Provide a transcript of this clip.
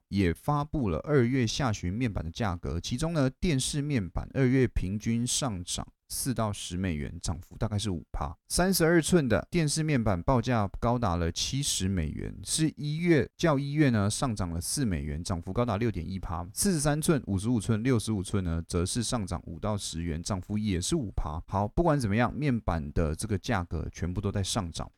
，也发布了二月下旬面板的价格，其中呢，电视面板二月平。均上涨。四到十美元，涨幅大概是五趴三十二寸的电视面板报价高达了七十美元，是一月较一月呢上涨了四美元，涨幅高达六点一帕。四十三寸、五十五寸、六十五寸呢，则是上涨五到十元，涨幅也是五趴。好，不管怎么样，面板的这个价格全部都在上涨